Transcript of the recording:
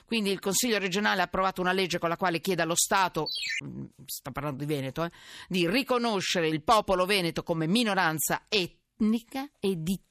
quindi il consiglio regionale ha approvato una legge con la quale chiede allo stato sta parlando di Veneto, eh? di riconoscere il popolo veneto come minoranza etnica e di